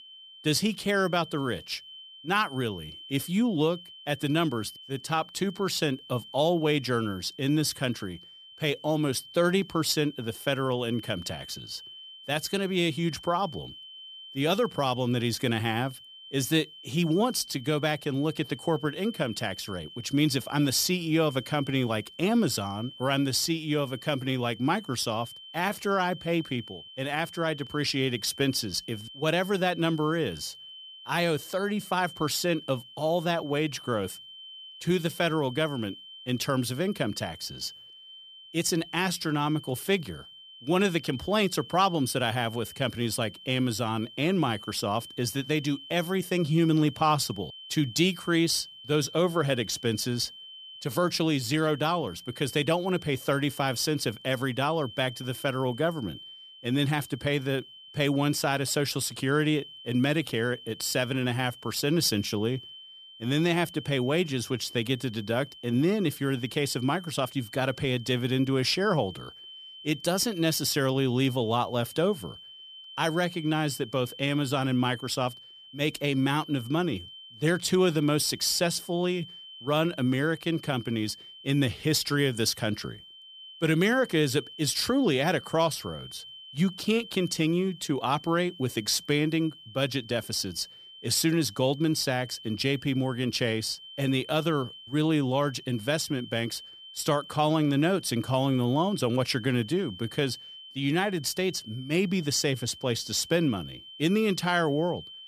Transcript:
Does he care about the rich? Not really. If you look at the numbers, the top 2% of all wage earners in this country pay almost 30% of the federal income taxes. That's going to be a huge problem. The other problem that he's going to have. Is that he wants to go back and look at the corporate income tax rate, which means if I'm the CEO of a company like Amazon or I'm the CEO of a company like Microsoft, after I pay people and after I depreciate expenses, if whatever that number is, I owe 35% of all that wage growth to the federal government in terms of income taxes. It's an astronomical figure. One of the complaints or problems that I have with companies like Amazon and Microsoft is that they do everything humanly possible to decrease those overhead expenses to virtually zero dollars because they don't want to pay 35 cents of every dollar back to the federal government and then have to pay the pay one side of Social Security and Medicare at seven and a half percent essentially. And then they have to pay wages, which they get to deduct. And then if you're in the case of Microsoft, you've got to pay a dividend to a shareholder it doesn't necessarily leave a lot left over i recognize that both amazon and microsoft make a mountain of money they're two of the most successfully run american companies in the history of this country but america is a, is truly at a crossroads you can't continue to operate with expanding budget deficits as soon as goldman sachs and jp morgan chase and the other really large investment banks Start calling the notes and calling the loans on what you're going to do because the United States may be the safest place to spend money in the entire world.